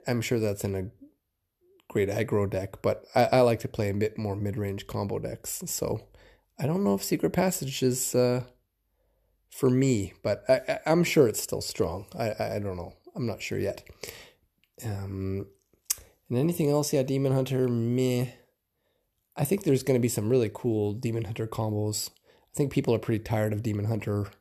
I'm sure that's in a great aggro deck, but I, I like to play a bit more mid range combo decks. So I don't know if Secret Passage is. Uh, for me, but I, I I'm sure it's still strong. I, I I don't know. I'm not sure yet. Um and anything else, yeah, Demon Hunter, meh. I think there's gonna be some really cool Demon Hunter combos. I think people are pretty tired of Demon Hunter.